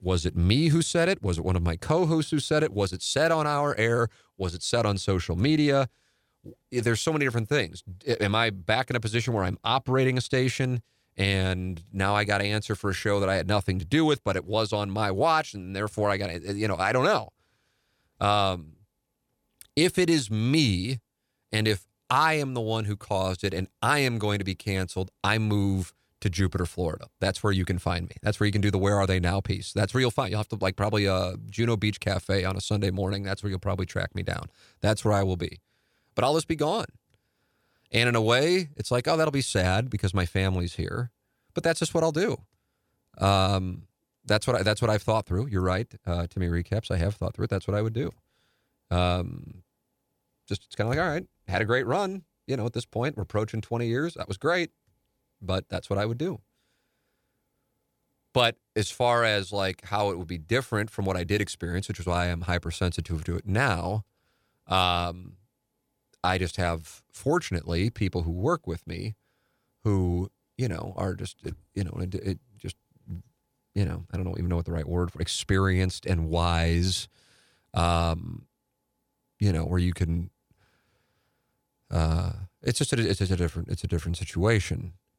Was it me who said it? Was it one of my co hosts who said it? Was it said on our air? Was it said on social media? There's so many different things. Am I back in a position where I'm operating a station? And now I got to answer for a show that I had nothing to do with, but it was on my watch. And therefore, I got to, you know, I don't know. Um, if it is me and if I am the one who caused it and I am going to be canceled, I move to Jupiter, Florida. That's where you can find me. That's where you can do the Where Are They Now piece. That's where you'll find. You'll have to, like, probably a Juno Beach Cafe on a Sunday morning. That's where you'll probably track me down. That's where I will be. But I'll just be gone. And in a way, it's like, oh, that'll be sad because my family's here, but that's just what I'll do. Um, that's what I—that's what I've thought through. You're right, uh, Timmy. Recaps—I have thought through it. That's what I would do. Um, Just—it's kind of like, all right, had a great run. You know, at this point, we're approaching 20 years. That was great, but that's what I would do. But as far as like how it would be different from what I did experience, which is why I am hypersensitive to it now. um, I just have fortunately people who work with me who you know are just you know it, it just you know I don't even know what the right word for experienced and wise um you know where you can uh it's just a, it's just a different it's a different situation